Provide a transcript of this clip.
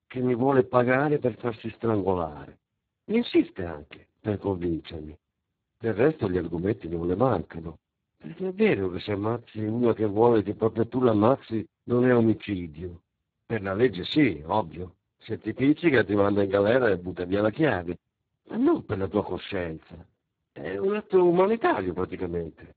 che mi vuole pagare per farsi strangolare. E insiste anche per convincermi. Del resto gli argomenti non le mancano. Perché è vero che se ammazzi una che vuole che proprio tu l'ammazzi, non è omicidio. Per la legge, sì, ovvio. Se ti pizzica, ti manda in galera e butta via la chiave. Ma non per la tua coscienza. È un atto umanitario praticamente.